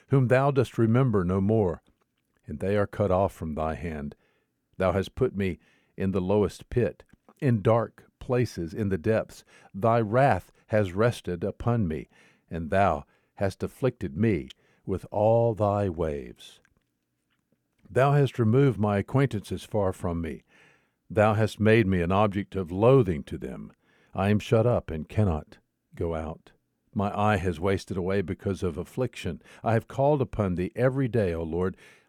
whom Thou dost remember no more. And they are cut off from Thy hand. Thou hast put me in the lowest pit, in dark places, in the depths. Thy wrath has rested upon me, and Thou hast afflicted me with all Thy waves. Thou hast removed my acquaintances far from me, Thou hast made me an object of loathing to them. I am shut up and cannot go out. My eye has wasted away because of affliction. I have called upon Thee every day, O Lord.